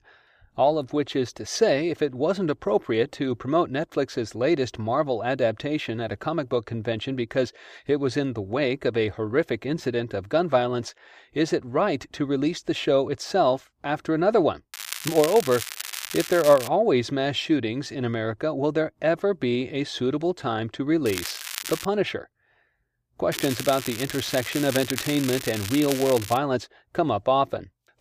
All of which is to say, if it wasn't appropriate to promote Netflix's latest Marvel adaptation at a comic book convention because it was in the wake of a horrific incident of gun violence, is it right to release the show itself after another one? Moreover, if there are always mass shootings in America, will there ever be a suitable time to release The Punisher? Questions about the intersection of entertainment and real world violence come up often.